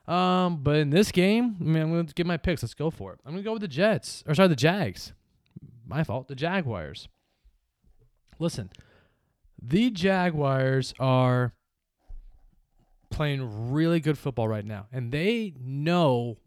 Um, but in this game, I mean I'm gonna get my picks. Let's go for it. I'm gonna go with the Jets. Or sorry, the Jags. My fault, the Jaguars. Listen. The Jaguars are. Playing really good football right now. And they know